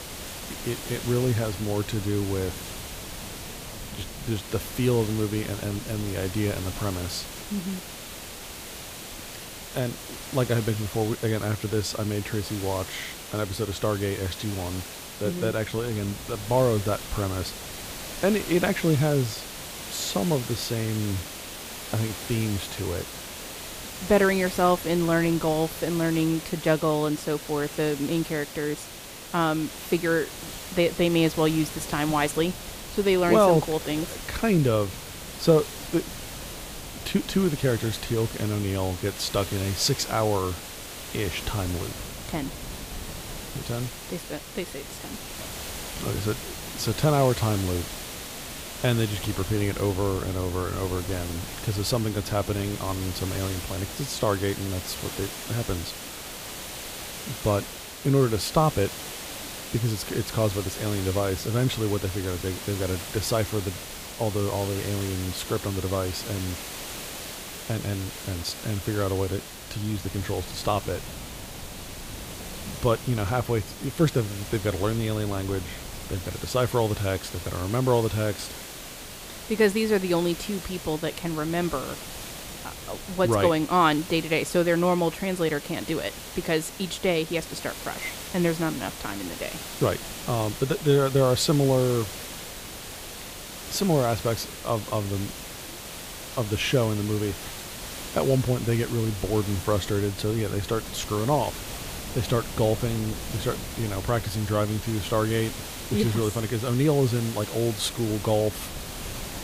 It it really has more to do with just just the feel of the movie and, and, and the idea and the premise. mm mm-hmm. Mhm and like i had mentioned before we, again after this i made tracy watch an episode of stargate sg1 that mm-hmm. that actually again that borrows that premise and it, it actually has some of the same i think themes to it bettering yourself in learning golf and learning to juggle and so forth the main characters um figure they, they may as well use this time wisely so they learn well, some cool c- things kind of so the, Two two of the characters, Tiok and O'Neill, get stuck in a six-hour-ish time loop. Ten, is it ten? They spent, They say it's ten. Yep. Okay, so a so ten-hour time loop, and they just keep repeating it over and over and over again because it's something that's happening on some alien planet because it's Stargate and that's what they, it happens. But in order to stop it, because it's it's caused by this alien device, eventually what they figure out is they they've got to decipher the all the all the alien script on the device and. And and and figure out a way to, to use the controls to stop it. But you know, halfway th- first, they've, they've got to learn the alien language. They've got to decipher all the text. They've got to remember all the text. Because these are the only two people that can remember uh, what's right. going on day to day. So their normal translator can't do it because each day he has to start fresh, and there's not enough time in the day. Right. Uh, but th- there there are similar similar aspects of of the of the show in the movie. At one point, they get really bored and frustrated. So yeah, they start screwing off. They start golfing. They start you know practicing driving through the Stargate, which yes. is really funny because O'Neill is in like old school golf,